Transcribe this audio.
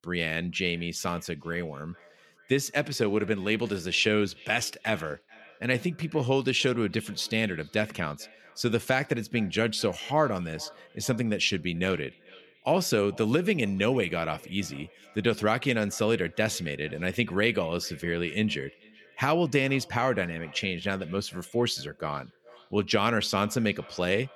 Brienne, Jamie, Sansa, Grey Worm, this episode would have been labeled as the show's best ever. And I think people hold the show to a different standard of death counts. So the fact that it's being judged so hard on this is something that should be noted. Also, the living in no way got off easy. The Dothraki and Unsullied are decimated, and I think Rhaegal is severely injured. How will Dany's power dynamic change now that most of her forces are gone? Will John or Sansa make a play?